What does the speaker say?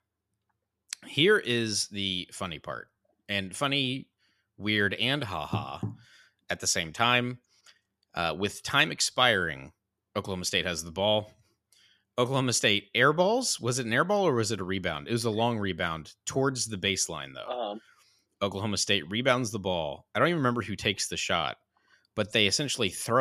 here is the funny part and funny weird and haha at the same time uh, with time expiring oklahoma state has the ball Oklahoma State air balls. Was it an airball or was it a rebound? It was a long rebound towards the baseline though. Uh-huh. Oklahoma State rebounds the ball. I don't even remember who takes the shot, but they essentially